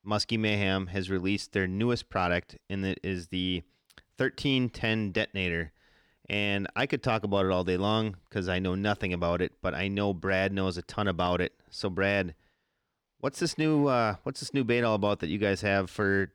Muskie Mayhem has released their newest product, and it is the thirteen ten detonator. And I could talk about it all day long because I know nothing about it, but I know Brad knows a ton about it. So, Brad, what's this new uh, what's this new bait all about that you guys have for